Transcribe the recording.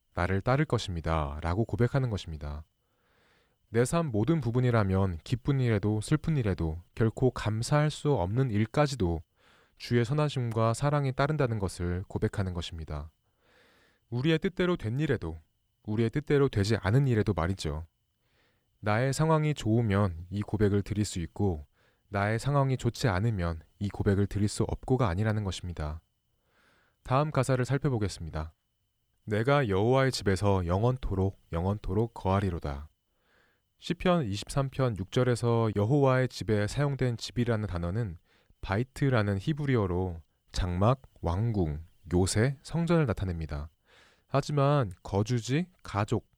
나를 따를 것입니다. 라고 고백하는 것입니다. 내삶 모든 부분이라면 기쁜 일에도 슬픈 일에도 결코 감사할 수 없는 일까지도 주의 선하심과 사랑이 따른다는 것을 고백하는 것입니다. 우리의 뜻대로 된 일에도 우리의 뜻대로 되지 않은 일에도 말이죠. 나의 상황이 좋으면 이 고백을 드릴 수 있고 나의 상황이 좋지 않으면 이 고백을 드릴 수 없고가 아니라는 것입니다. 다음 가사를 살펴보겠습니다. 내가 여호와의 집에서 영원토록 영원토록 거하리로다. 시편 23편 6절에서 여호와의 집에 사용된 집이라는 단어는. 바이트라는 히브리어로 장막, 왕궁, 요새, 성전을 나타냅니다. 하지만 거주지, 가족,